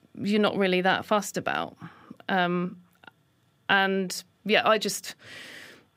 you're not really that fussed about. Um and yeah, I just